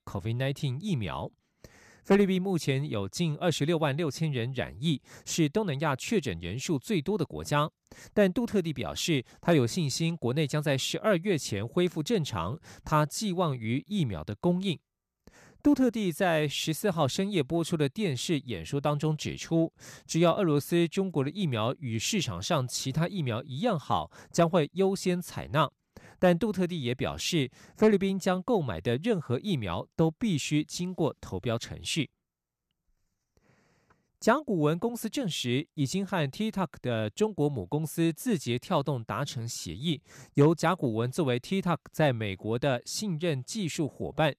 COVID-19 疫苗。菲律宾目前有近二十六万六千人染疫，是东南亚确诊人数最多的国家。但杜特地表示，他有信心国内将在十二月前恢复正常。他寄望于疫苗的供应。杜特地在十四号深夜播出的电视演说当中指出，只要俄罗斯中国的疫苗与市场上其他疫苗一样好，将会优先采纳。但杜特地也表示，菲律宾将购买的任何疫苗都必须经过投标程序。甲骨文公司证实，已经和 TikTok 的中国母公司字节跳动达成协议，由甲骨文作为 TikTok 在美国的信任技术伙伴